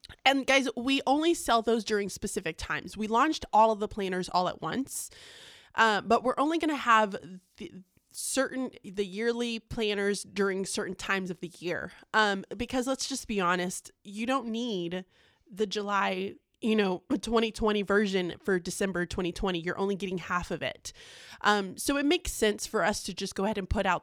and guys, we only sell those during specific times. We launched all of the planners all at once, uh, but we're only going to have the certain the yearly planners during certain times of the year. Um, because let's just be honest, you don't need the July you know a 2020 version for december 2020 you're only getting half of it um, so it makes sense for us to just go ahead and put out